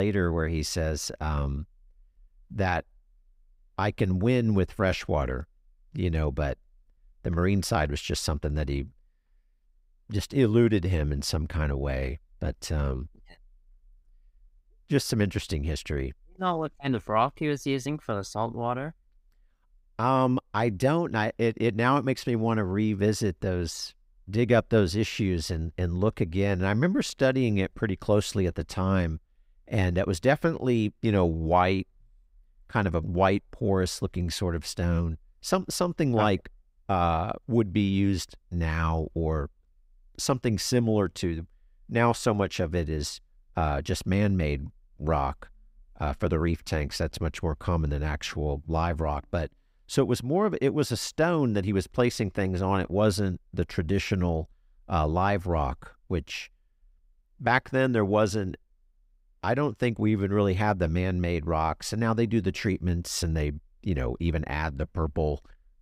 where he says, um, that I can win with freshwater, you know, but the Marine side was just something that he just eluded him in some kind of way, but, um, just some interesting history. You know what kind of rock he was using for the saltwater? Um, I don't. I, it, it Now it makes me want to revisit those, dig up those issues and, and look again. And I remember studying it pretty closely at the time, and that was definitely, you know, white, kind of a white, porous looking sort of stone. Some, something like uh, would be used now or something similar to. Now, so much of it is uh, just man made rock uh, for the reef tanks. That's much more common than actual live rock. But so it was more of it was a stone that he was placing things on it wasn't the traditional uh, live rock which back then there wasn't i don't think we even really had the man-made rocks and now they do the treatments and they you know even add the purple